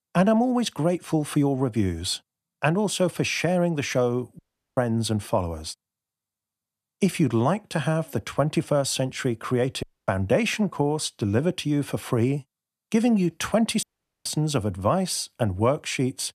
and I'm always grateful for your reviews and also for sharing the show friends and followers. If you'd like to have the 21st Century Creative Foundation course delivered to you for free, giving you 26 lessons of advice and worksheets